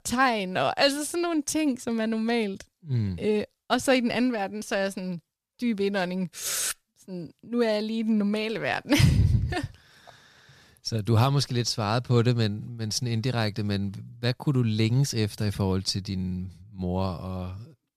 tegn, og altså sådan nogle ting, som er normalt. Mm. Øh, og så i den anden verden, så er jeg sådan dyb indånding. Pff, sådan, nu er jeg lige i den normale verden. Så du har måske lidt svaret på det, men, men sådan indirekte, men hvad kunne du længes efter i forhold til din mor og,